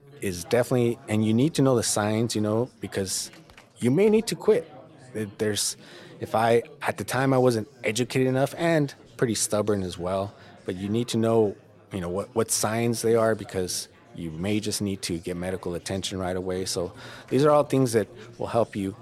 is definitely and you need to know the signs, you know, because you may need to quit. There's if I at the time I wasn't educated enough and pretty stubborn as well, but you need to know, you know, what what signs they are because you may just need to get medical attention right away. So, these are all things that will help you